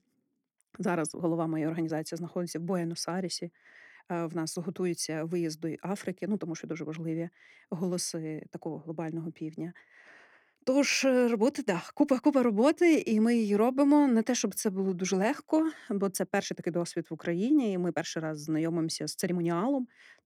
Зараз голова моєї організації знаходиться в Бояносарісі, сарісі В нас готуються виїзди Африки, ну тому що дуже важливі голоси такого глобального півдня. Тож робота, да, купа купа роботи, і ми її робимо. Не те, щоб це було дуже легко, бо це перший такий досвід в Україні. і Ми перший раз знайомимося з церемоніалом.